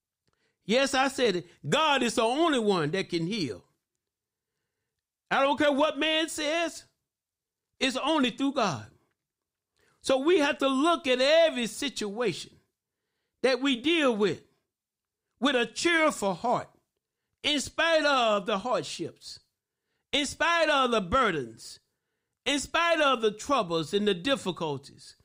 Yes, I said it. God is the only one that can heal. I don't care what man says, it's only through God. So we have to look at every situation that we deal with with a cheerful heart, in spite of the hardships, in spite of the burdens, in spite of the troubles and the difficulties,